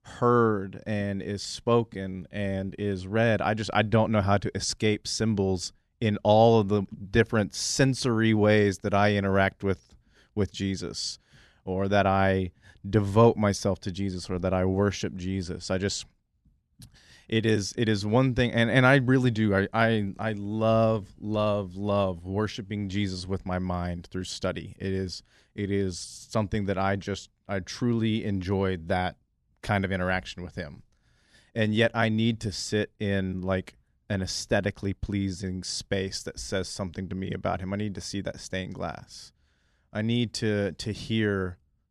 heard and is spoken and is read. I just I don't know how to escape symbols in all of the different sensory ways that I interact with with Jesus or that I devote myself to Jesus or that I worship Jesus. I just, it is, it is one thing. And, and I really do. I, I, I love, love, love worshiping Jesus with my mind through study. It is, it is something that I just, I truly enjoyed that kind of interaction with him and yet I need to sit in like an aesthetically pleasing space that says something to me about him. I need to see that stained glass. I need to to hear